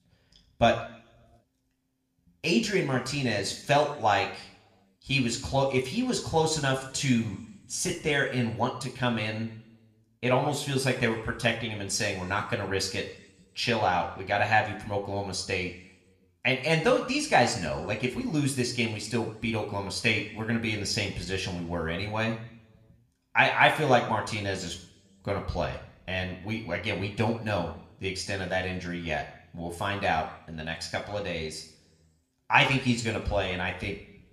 but adrian martinez felt like he was close if he was close enough to sit there and want to come in it almost feels like they were protecting him and saying we're not going to risk it chill out we got to have you from oklahoma state and and those these guys know like if we lose this game we still beat oklahoma state we're going to be in the same position we were anyway I, I feel like Martinez is going to play, and we again we don't know the extent of that injury yet. We'll find out in the next couple of days. I think he's going to play, and I think